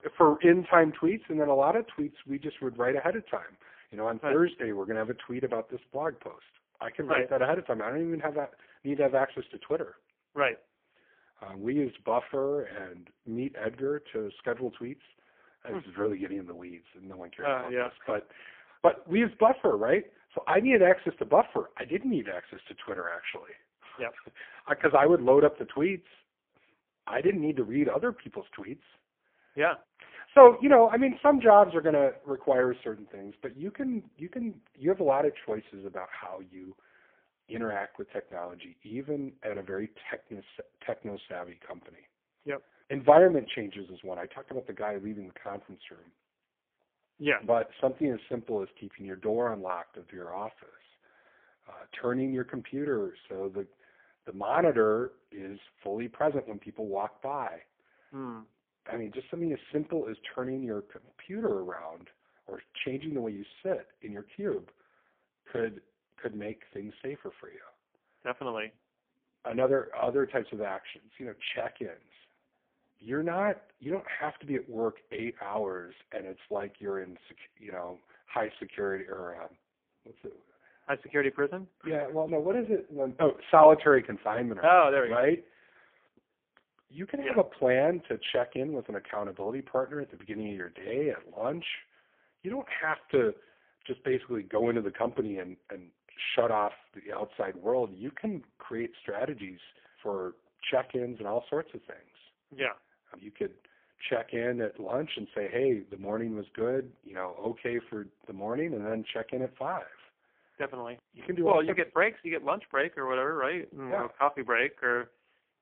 for in time tweets, and then a lot of tweets we just would write ahead of time. You know, on right. Thursday we're gonna have a tweet about this blog post. I can write right. that ahead of time. I don't even have a, need to have access to Twitter. Right. Um, we used Buffer and Meet Edgar to schedule tweets. this is really getting in the weeds, and no one cares uh, about yeah. this, but. But we use Buffer, right? So I needed access to Buffer. I didn't need access to Twitter, actually. Yeah. Because I would load up the tweets. I didn't need to read other people's tweets. Yeah. So, you know, I mean, some jobs are going to require certain things, but you can, you can, you have a lot of choices about how you interact with technology, even at a very techno savvy company. Yep. Environment changes is one. I talked about the guy leaving the conference room yes but something as simple as keeping your door unlocked of your office uh, turning your computer so the the monitor is fully present when people walk by mm. i mean just something as simple as turning your computer around or changing the way you sit in your cube could could make things safer for you definitely another other types of actions you know check-ins you're not you don't have to be at work 8 hours and it's like you're in secu- you know high security or uh what's it high security prison? Yeah, well no, what is it when oh solitary confinement or oh, something, there you right? Go. You can have yeah. a plan to check in with an accountability partner at the beginning of your day, at lunch. You don't have to just basically go into the company and and shut off the outside world. You can create strategies for check-ins and all sorts of things. Yeah. You could check in at lunch and say, "Hey, the morning was good, you know, okay for the morning," and then check in at 5. Definitely. You can do Well, all you sorts. get breaks, you get lunch break or whatever, right? Yeah. Like coffee break or